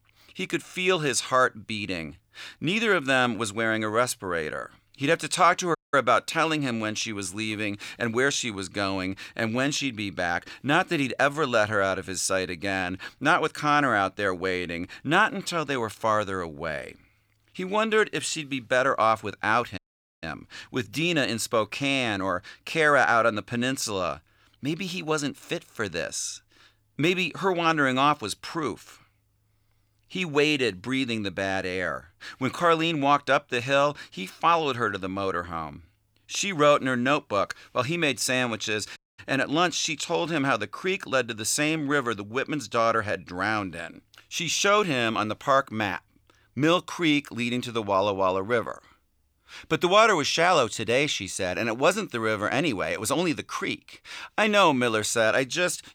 He could feel his heart beating. Neither of them was wearing a respirator. He'd have to talk to her about telling him when she was leaving and where she was going and when she'd be back. Not that he'd ever let her out of his sight again, not with Connor out there waiting, not until they were farther away. He wondered if she'd be better off without him, with Dina in Spokane or Kara out on the peninsula. Maybe he wasn't fit for this. Maybe her wandering off was proof. He waited breathing the bad air. When Carlene walked up the hill, he followed her to the motor home. She wrote in her notebook while he made sandwiches, and at lunch she told him how the creek led to the same river the Whitman's daughter had drowned in. She showed him on the park map, Mill Creek leading to the Walla Walla River. But the water was shallow today, she said, and it wasn't the river anyway, it was only the creek. "I know," Miller said. "I just